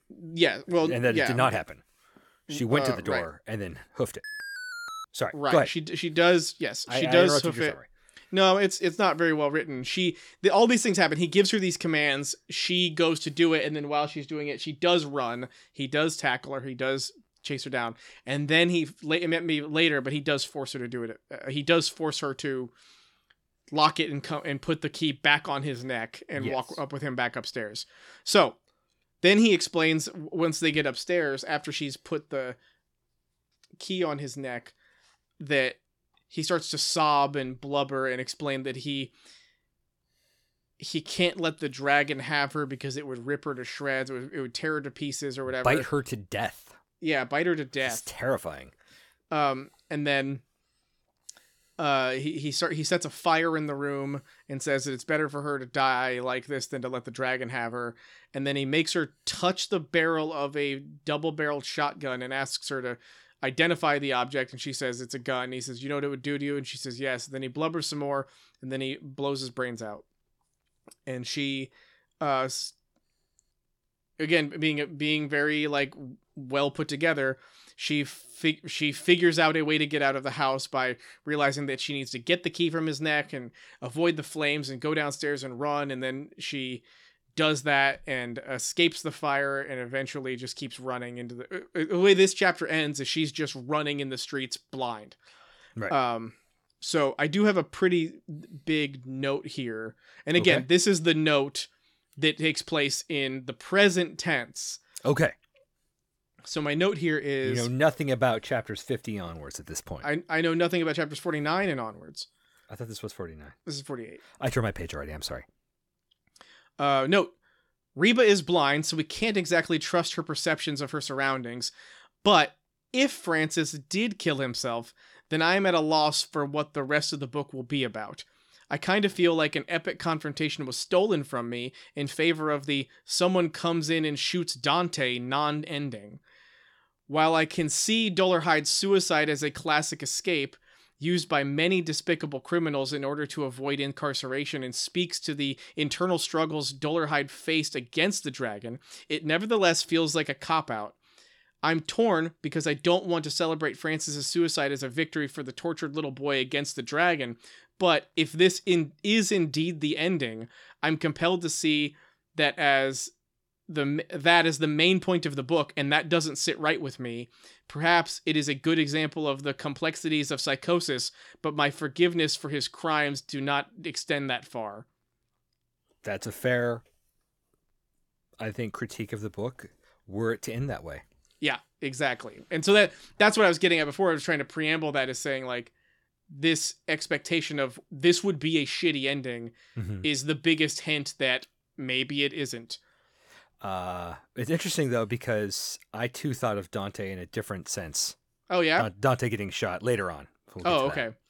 Yeah, well And then it yeah. did not happen. She went uh, to the door right. and then hoofed it. Sorry. Right, Go ahead. she she does yes, she I, does I interrupted hoof your it. No, it's it's not very well written. She the, all these things happen, he gives her these commands, she goes to do it and then while she's doing it, she does run. He does tackle her, he does chase her down, and then he met me later, but he does force her to do it. Uh, he does force her to Lock it and come and put the key back on his neck and yes. walk up with him back upstairs. So, then he explains once they get upstairs after she's put the key on his neck that he starts to sob and blubber and explain that he he can't let the dragon have her because it would rip her to shreds, or it would tear her to pieces, or whatever, bite her to death. Yeah, bite her to death. That's terrifying. Um, and then. Uh, he he starts. He sets a fire in the room and says that it's better for her to die like this than to let the dragon have her. And then he makes her touch the barrel of a double barreled shotgun and asks her to identify the object. And she says it's a gun. And he says, "You know what it would do to you?" And she says, "Yes." And then he blubbers some more and then he blows his brains out. And she, uh, again being being very like well put together, she. F- she figures out a way to get out of the house by realizing that she needs to get the key from his neck and avoid the flames and go downstairs and run and then she does that and escapes the fire and eventually just keeps running into the, the way this chapter ends is she's just running in the streets blind right um, so i do have a pretty big note here and again okay. this is the note that takes place in the present tense okay so, my note here is. You know nothing about chapters 50 onwards at this point. I, I know nothing about chapters 49 and onwards. I thought this was 49. This is 48. I turned my page already. I'm sorry. Uh, note Reba is blind, so we can't exactly trust her perceptions of her surroundings. But if Francis did kill himself, then I am at a loss for what the rest of the book will be about. I kind of feel like an epic confrontation was stolen from me in favor of the someone comes in and shoots Dante non-ending. While I can see Dollarhide's suicide as a classic escape used by many despicable criminals in order to avoid incarceration and speaks to the internal struggles Dollarhide faced against the dragon, it nevertheless feels like a cop out. I'm torn because I don't want to celebrate Francis's suicide as a victory for the tortured little boy against the dragon. But if this in, is indeed the ending, I'm compelled to see that as the that is the main point of the book, and that doesn't sit right with me. Perhaps it is a good example of the complexities of psychosis, but my forgiveness for his crimes do not extend that far. That's a fair, I think, critique of the book were it to end that way. Yeah, exactly. And so that that's what I was getting at before. I was trying to preamble that as saying like. This expectation of this would be a shitty ending mm-hmm. is the biggest hint that maybe it isn't. Uh, it's interesting though, because I too thought of Dante in a different sense. Oh, yeah? Uh, Dante getting shot later on. We'll oh, okay.